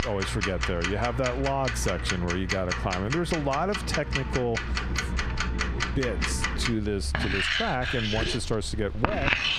always forget there. You have that log section where you got to climb. And there's a lot of technical bits to this to this track and once it starts to get wet